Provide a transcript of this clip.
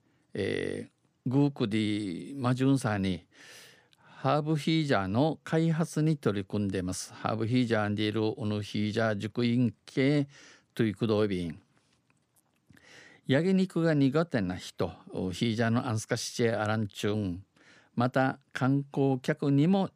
グークディーマジュンさんにハーブヒージャーの開発に取り組んでいます。ハーブヒージャーに出るオヌヒージャー塾院系トゥイクドービン。焼肉が苦手な人、ヒージャーのアンスカシチェアランチューン。また観光客にも